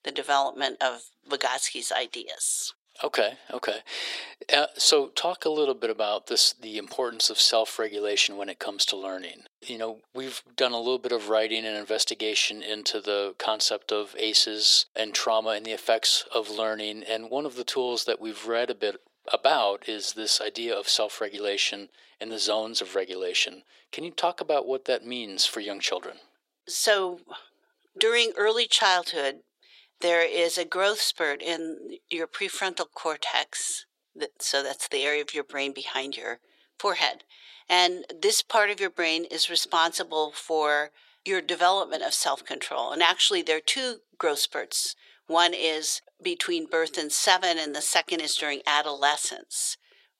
the development of Vygotsky's ideas. Okay. Okay. Uh, so, talk a little bit about this the importance of self regulation when it comes to learning. You know, we've done a little bit of writing and investigation into the concept of ACEs and trauma and the effects of learning. And one of the tools that we've read a bit about is this idea of self regulation and the zones of regulation. Can you talk about what that means for young children? So, during early childhood, there is a growth spurt in your prefrontal cortex, that, so that's the area of your brain behind your forehead, and this part of your brain is responsible for your development of self-control. And actually, there are two growth spurts: one is between birth and seven, and the second is during adolescence,